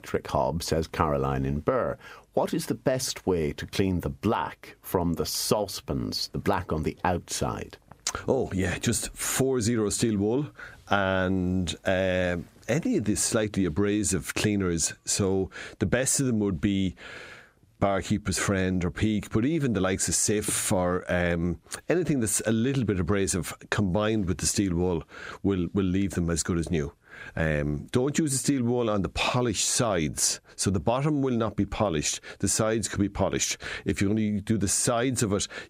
hob, says Caroline in Burr. What is the best way to clean the black from the saucepans, the black on the outside? Oh yeah, just four zero steel wool and uh, any of these slightly abrasive cleaners, so the best of them would be Barkeepers Friend or Peak, but even the likes of Sif or um, anything that's a little bit abrasive combined with the steel wool will will leave them as good as new. Um, don't use the steel wool on the polished sides. So the bottom will not be polished. The sides could be polished. If you only do the sides of it,